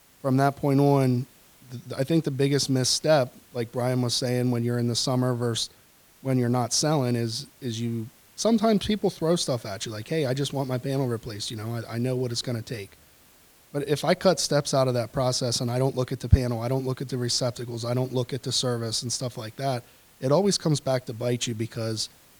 from that point on, the, the, I think the biggest misstep, like Brian was saying, when you're in the summer versus when you're not selling, is is you. Sometimes people throw stuff at you, like, "Hey, I just want my panel replaced." You know, I, I know what it's going to take. But if I cut steps out of that process and I don't look at the panel, I don't look at the receptacles, I don't look at the service and stuff like that, it always comes back to bite you because